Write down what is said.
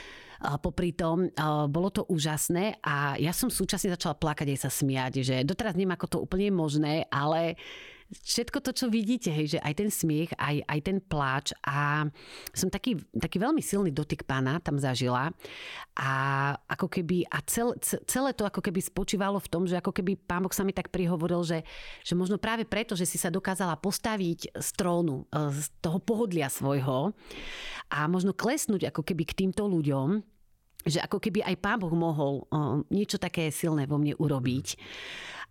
popri tom bolo to úžasné a ja som súčasne začala plakať, aj sa smiať, že doteraz nemá to úplne možné, ale všetko to, čo vidíte, hej, že aj ten smiech, aj, aj ten pláč a som taký, taký veľmi silný dotyk pána tam zažila a ako keby, a cel, celé to ako keby spočívalo v tom, že ako keby pán Boh sa mi tak prihovoril, že, že možno práve preto, že si sa dokázala postaviť strónu z toho pohodlia svojho a možno klesnúť ako keby k týmto ľuďom, že ako keby aj pán Boh mohol niečo také silné vo mne urobiť,